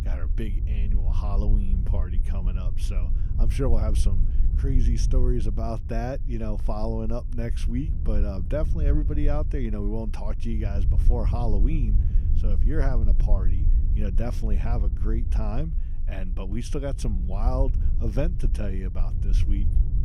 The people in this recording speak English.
got our big annual halloween party coming up so i'm sure we'll have some crazy stories about that you know following up next week but uh, definitely everybody out there you know we won't talk to you guys before halloween so if you're having a party you know definitely have a great time and but we still got some wild event to tell you about this week